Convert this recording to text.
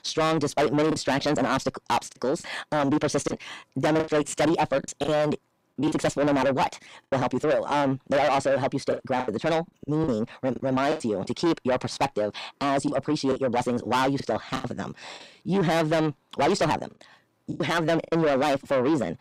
strong despite many distractions and obstac- obstacles um, be persistent demonstrate steady efforts and be successful no matter what it will help you through um, they are also help you stay grounded the turtle meaning rem- reminds you to keep your perspective as you appreciate your blessings while you still have them, you have them while you still have them. You have them in your life for a reason,